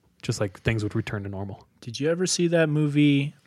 just like things would return to normal. Did you ever see that movie,